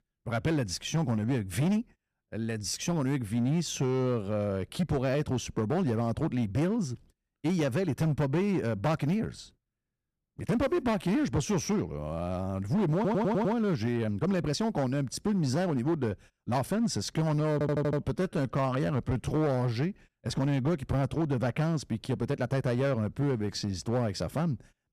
vous rappelle la discussion qu'on a eue avec Vinny, la discussion qu'on a eue avec Vinny sur euh, qui pourrait être au Super Bowl. Il y avait entre autres les Bills et il y avait les Tampa Bay euh, Buccaneers. Les Tampa Bay Buccaneers, je ne suis pas sûr, sûr. Là. Euh, entre vous et moi, là, j'ai euh, comme l'impression qu'on a un petit peu de misère au niveau de l'offense. Est-ce qu'on a peut-être un carrière un peu trop âgée est-ce qu'on a un gars qui prend trop de vacances puis qui a peut-être la tête ailleurs un peu avec ses histoires avec sa femme?